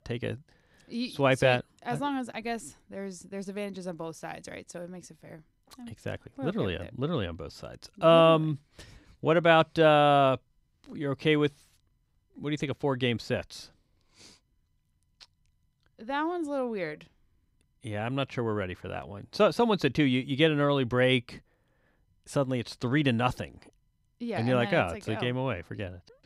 take a you, swipe so at. As long as I guess there's there's advantages on both sides, right? So it makes it fair. Exactly, we're literally, okay uh, literally on both sides. Um, what about uh, you're okay with? What do you think of four game sets? That one's a little weird. Yeah, I'm not sure we're ready for that one. So someone said too, you you get an early break. Suddenly it's three to nothing. Yeah, and you're and like, oh, it's, it's like, a oh. game away. Forget it.